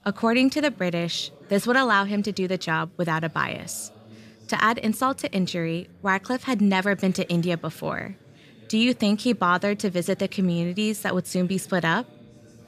According to the British, this would allow him to do the job without a bias. To add insult to injury, Radcliffe had never been to India before. Do you think he bothered to visit the communities that would soon be split up?